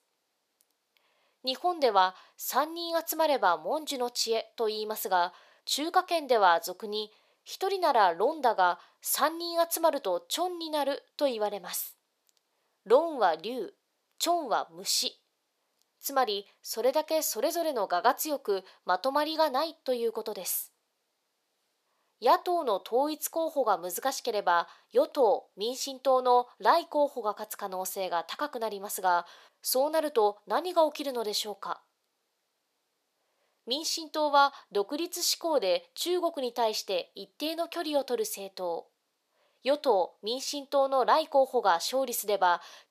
日本では三人集まれば文字の知恵と言いますが中華圏では俗に一人なら論だが三人集まるとチョンになると言われます論は竜、チョンは虫つまり、そそれれれだけそれぞれのがが強くまとまとととりがないということです野党の統一候補が難しければ与党・民進党の来候補が勝つ可能性が高くなりますがそうなると何が起きるのでしょうか民進党は独立志向で中国に対して一定の距離を取る政党。与党・民進党のライ候補が勝利すれば